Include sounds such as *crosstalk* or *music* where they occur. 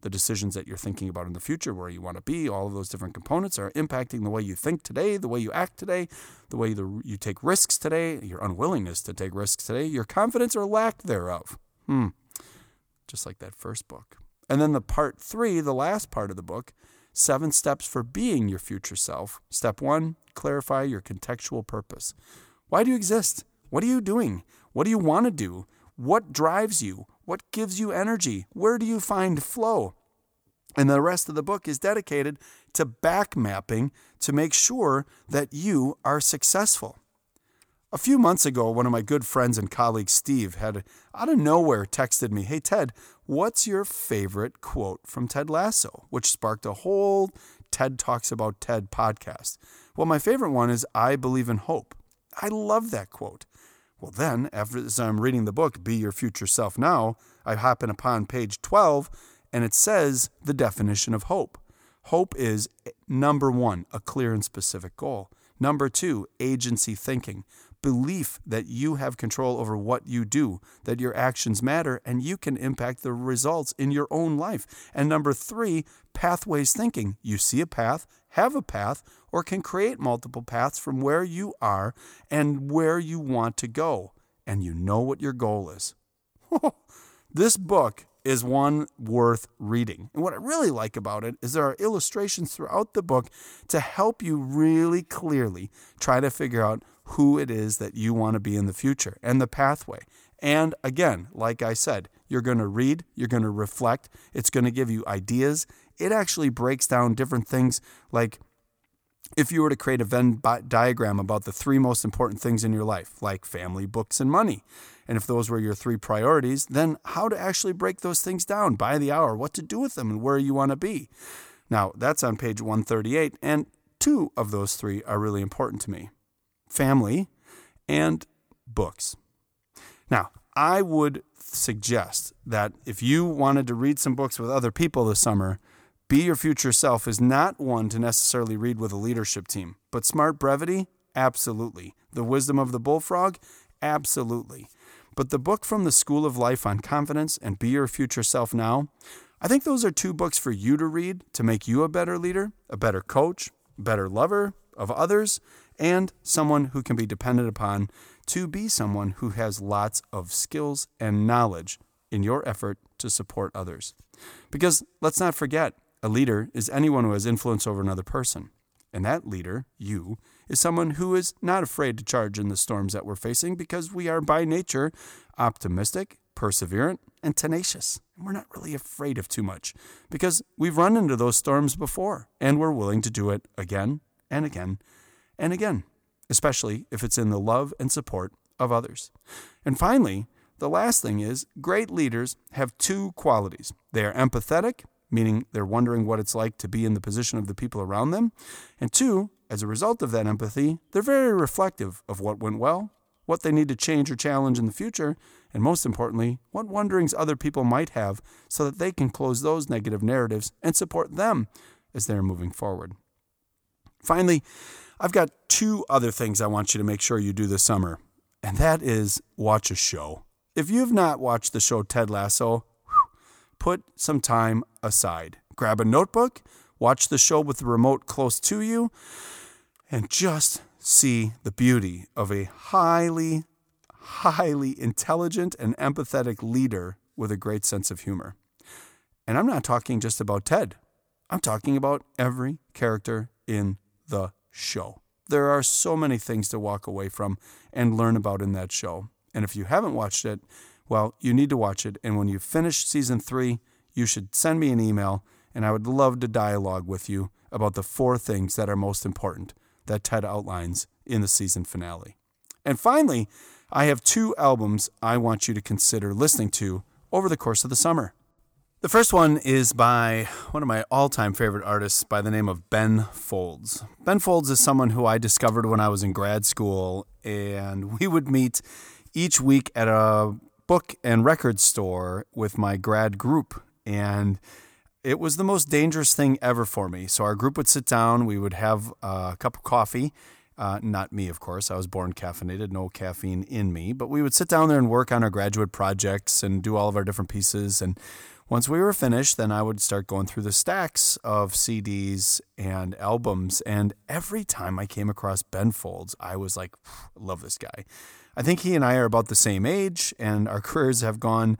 The decisions that you're thinking about in the future, where you want to be, all of those different components are impacting the way you think today, the way you act today, the way the, you take risks today, your unwillingness to take risks today, your confidence or lack thereof. Hmm. Just like that first book. And then the part three, the last part of the book, seven steps for being your future self. Step one clarify your contextual purpose. Why do you exist? What are you doing? What do you want to do? What drives you? What gives you energy? Where do you find flow? And the rest of the book is dedicated to back mapping to make sure that you are successful. A few months ago, one of my good friends and colleagues, Steve, had out of nowhere texted me, Hey, Ted, what's your favorite quote from Ted Lasso, which sparked a whole TED Talks About TED podcast? Well, my favorite one is I believe in hope. I love that quote. Well, then, after, as I'm reading the book, Be Your Future Self Now, I hop in upon page 12, and it says the definition of hope. Hope is number one, a clear and specific goal. Number two, agency thinking belief that you have control over what you do, that your actions matter, and you can impact the results in your own life. And number three, pathways thinking. You see a path. Have a path, or can create multiple paths from where you are and where you want to go, and you know what your goal is. *laughs* this book. Is one worth reading? And what I really like about it is there are illustrations throughout the book to help you really clearly try to figure out who it is that you want to be in the future and the pathway. And again, like I said, you're going to read, you're going to reflect, it's going to give you ideas. It actually breaks down different things like. If you were to create a Venn diagram about the three most important things in your life, like family, books, and money. And if those were your three priorities, then how to actually break those things down by the hour, what to do with them, and where you want to be. Now, that's on page 138. And two of those three are really important to me family and books. Now, I would suggest that if you wanted to read some books with other people this summer, be your future self is not one to necessarily read with a leadership team, but smart brevity, absolutely. The wisdom of the bullfrog, absolutely. But the book from the school of life on confidence and be your future self now. I think those are two books for you to read to make you a better leader, a better coach, better lover of others and someone who can be depended upon to be someone who has lots of skills and knowledge in your effort to support others. Because let's not forget a leader is anyone who has influence over another person and that leader you is someone who is not afraid to charge in the storms that we're facing because we are by nature optimistic perseverant and tenacious and we're not really afraid of too much because we've run into those storms before and we're willing to do it again and again and again especially if it's in the love and support of others and finally the last thing is great leaders have two qualities they are empathetic Meaning, they're wondering what it's like to be in the position of the people around them. And two, as a result of that empathy, they're very reflective of what went well, what they need to change or challenge in the future, and most importantly, what wonderings other people might have so that they can close those negative narratives and support them as they're moving forward. Finally, I've got two other things I want you to make sure you do this summer, and that is watch a show. If you've not watched the show Ted Lasso, Put some time aside. Grab a notebook, watch the show with the remote close to you, and just see the beauty of a highly, highly intelligent and empathetic leader with a great sense of humor. And I'm not talking just about Ted, I'm talking about every character in the show. There are so many things to walk away from and learn about in that show. And if you haven't watched it, well, you need to watch it. And when you finish season three, you should send me an email, and I would love to dialogue with you about the four things that are most important that Ted outlines in the season finale. And finally, I have two albums I want you to consider listening to over the course of the summer. The first one is by one of my all time favorite artists by the name of Ben Folds. Ben Folds is someone who I discovered when I was in grad school, and we would meet each week at a book and record store with my grad group and it was the most dangerous thing ever for me so our group would sit down we would have a cup of coffee uh, not me of course i was born caffeinated no caffeine in me but we would sit down there and work on our graduate projects and do all of our different pieces and once we were finished then i would start going through the stacks of cds and albums and every time i came across ben folds i was like I love this guy i think he and i are about the same age and our careers have gone